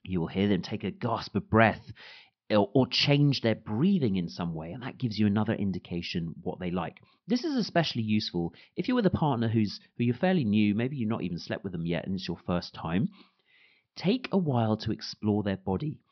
you will hear them take a gasp of breath or change their breathing in some way. And that gives you another indication what they like. This is especially useful if you're with a partner who's who you're fairly new, maybe you've not even slept with them yet and it's your first time. Take a while to explore their body.